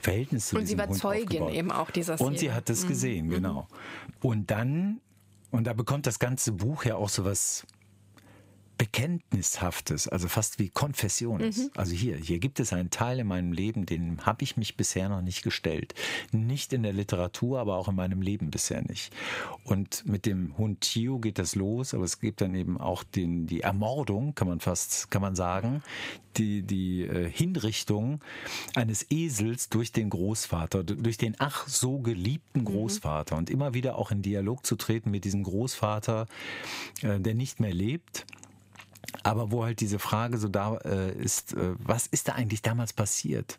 Verhältnis zu und diesem Hund. Auch und sie war Zeugin eben auch dieser Und sie hat es mhm. gesehen, genau. Und dann und da bekommt das ganze Buch ja auch sowas bekenntnishaftes, also fast wie Konfession mhm. Also hier, hier gibt es einen Teil in meinem Leben, den habe ich mich bisher noch nicht gestellt, nicht in der Literatur, aber auch in meinem Leben bisher nicht. Und mit dem Hund Tio geht das los, aber es gibt dann eben auch die Ermordung, kann man fast, kann man sagen, die die, äh, Hinrichtung eines Esels durch den Großvater, durch den ach so geliebten Großvater Mhm. und immer wieder auch in Dialog zu treten mit diesem Großvater, äh, der nicht mehr lebt, aber wo halt diese Frage so da äh, ist: äh, Was ist da eigentlich damals passiert?